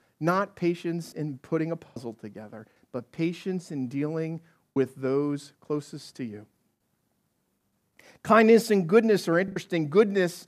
not patience in putting a puzzle together, but patience in dealing with those closest to you. Kindness and goodness are interesting. Goodness,